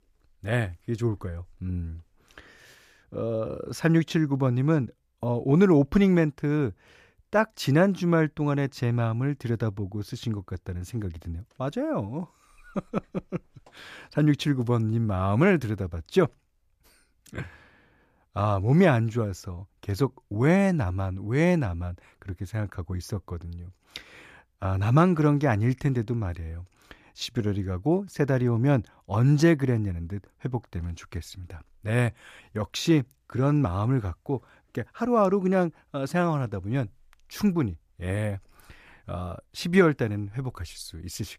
네, 그게 좋을 거예요. 음. 어, 3679번님은 어, 오늘 오프닝 멘트 딱 지난 주말 동안에 제 마음을 들여다보고 쓰신 것 같다는 생각이 드네요. 맞아요. 3679번님 마음을 들여다봤죠. 아, 몸이 안 좋아서 계속 왜 나만 왜 나만 그렇게 생각하고 있었거든요. 아, 나만 그런 게 아닐 텐데도 말이에요. 11월이 가고 새 달이 오면 언제 그랬냐는 듯 회복되면 좋겠습니다. 네, 역시 그런 마음을 갖고 이렇게 하루하루 그냥 생활하다 어, 보면 충분히 예, 어, 12월에는 회복하실 수